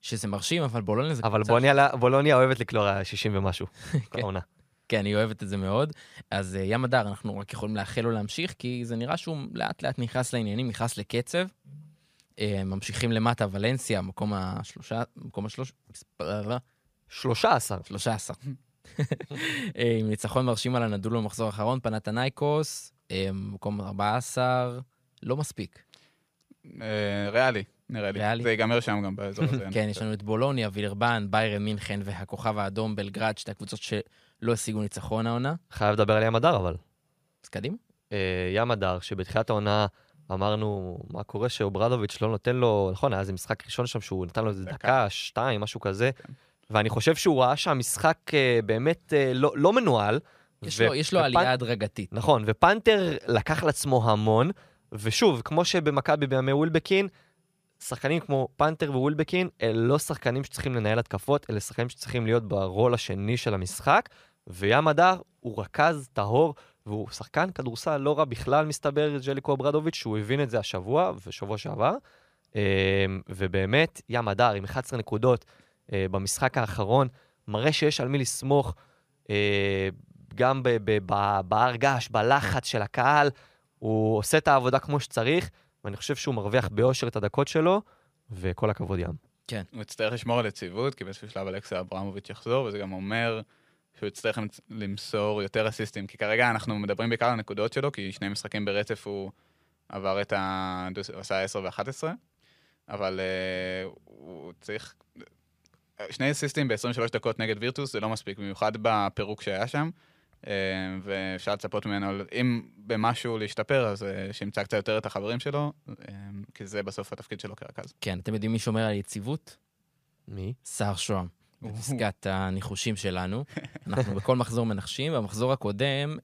שזה מרשים, אבל בולוניה זה קצת... אבל בולוניה אוהבת לקלוא ל-60 ומשהו. כן, היא אוהבת את זה מאוד. אז ים הדר, אנחנו רק יכולים לאחל לו להמשיך, כי זה נראה שהוא לאט-לאט נכנס לעניינים, נכנס לקצב. ממשיכים למטה, ולנסיה, מקום ה-13... 13. עם ניצחון מרשים על הנדול במחזור האחרון, פנתה נייקוס, מקום 14. לא מספיק. ריאלי, נראה לי. זה ייגמר שם גם באזור הזה. כן, יש לנו את בולוניה, וילרבן, ביירן, מינכן והכוכב האדום, בלגרד, שתי הקבוצות שלא השיגו ניצחון העונה. חייב לדבר על ים הדר אבל. אז קדימה. ים הדר, שבתחילת העונה אמרנו, מה קורה שאוברדוביץ' לא נותן לו, נכון, היה איזה משחק ראשון שם שהוא נתן לו איזה דקה, שתיים, משהו כזה. ואני חושב שהוא ראה שהמשחק באמת לא מנוהל. יש לו עלייה הדרגתית. נכון, ופנתר לקח על עצמו ושוב, כמו שבמכבי בימי ווילבקין, שחקנים כמו פנתר ווילבקין, אלה לא שחקנים שצריכים לנהל התקפות, אלה שחקנים שצריכים להיות ברול השני של המשחק. וים ויאמדר, הוא רכז טהור, והוא שחקן כדורסל לא רע בכלל, מסתבר, ג'ליקו ברדוביץ', שהוא הבין את זה השבוע ושבוע שעבר. ובאמת, ים יאמדר, עם 11 נקודות במשחק האחרון, מראה שיש על מי לסמוך גם בהרגש, בלחץ של הקהל. הוא עושה את העבודה כמו שצריך, ואני חושב שהוא מרוויח באושר את הדקות שלו, וכל הכבוד ים. כן. הוא יצטרך לשמור על יציבות, כי בסביב שלב אלכסה אברהמוביץ' יחזור, וזה גם אומר שהוא יצטרך למסור יותר אסיסטים, כי כרגע אנחנו מדברים בעיקר על הנקודות שלו, כי שני משחקים ברצף הוא עבר את ה... הוא עשה 10 ו-11, אבל uh, הוא צריך... שני אסיסטים ב-23 דקות נגד וירטוס זה לא מספיק, במיוחד בפירוק שהיה שם. ואפשר לצפות ממנו, אם במשהו להשתפר, אז שימצא קצת יותר את החברים שלו, כי זה בסוף התפקיד שלו כרכז. כן, אתם יודעים מי שומר על יציבות? מי? שר שוהם. בפסקת או- הניחושים שלנו, אנחנו בכל מחזור מנחשים, והמחזור הקודם,